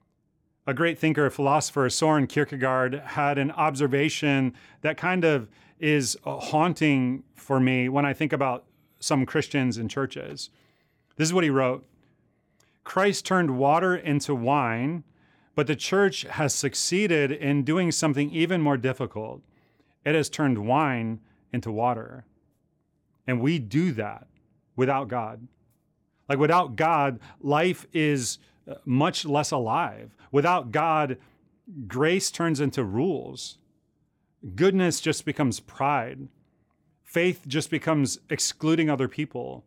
A great thinker, a philosopher, Soren Kierkegaard had an observation that kind of is haunting for me when I think about some Christians and churches. This is what he wrote Christ turned water into wine, but the church has succeeded in doing something even more difficult. It has turned wine into water. And we do that without God. Like without God, life is much less alive. Without God, grace turns into rules. Goodness just becomes pride. Faith just becomes excluding other people.